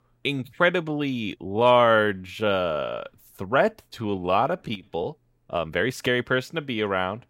incredibly large uh, threat to a lot of people. Um, very scary person to be around.